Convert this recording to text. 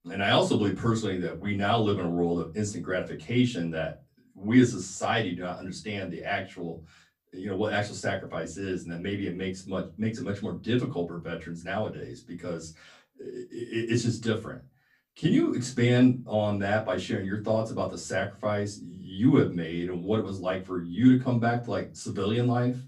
and I also believe personally that we now live in a world of instant gratification that we as a society do not understand the actual, you know, what actual sacrifice is, and that maybe it makes much makes it much more difficult for veterans nowadays because it, it's just different. Can you expand on that by sharing your thoughts about the sacrifice you have made and what it was like for you to come back to like civilian life